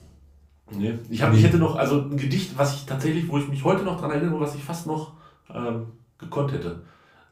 Nee, ich hab, nee. ich hätte noch, also ein Gedicht, was ich tatsächlich, wo ich mich heute noch dran erinnere und was ich fast noch ähm, gekonnt hätte.